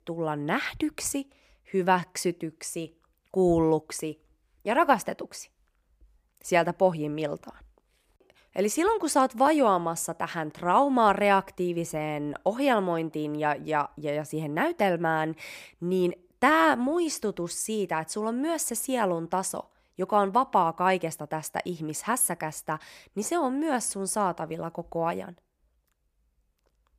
tulla nähdyksi, hyväksytyksi, kuulluksi ja rakastetuksi sieltä pohjimmiltaan. Eli silloin, kun sä oot vajoamassa tähän traumaan reaktiiviseen ohjelmointiin ja, ja, ja, siihen näytelmään, niin tämä muistutus siitä, että sulla on myös se sielun taso, joka on vapaa kaikesta tästä ihmishässäkästä, niin se on myös sun saatavilla koko ajan.